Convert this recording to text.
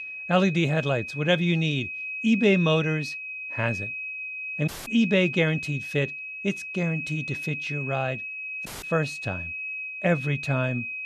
LED headlights, whatever you need, eBay Motors has it. And eBay Guaranteed Fit, it's guaranteed to fit your ride the first time, every time,